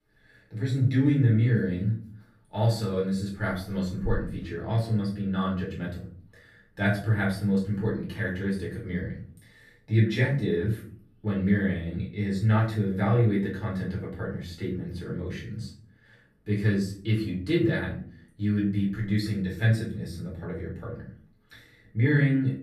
The person doing the mirroring also, and this is perhaps the most important feature, also must be non judgmental. That's perhaps the most important characteristic of mirroring. The objective when mirroring is not to evaluate the content of a partner's statements or emotions, because if you did that, you would be producing defensiveness on the part of your partner. Mirroring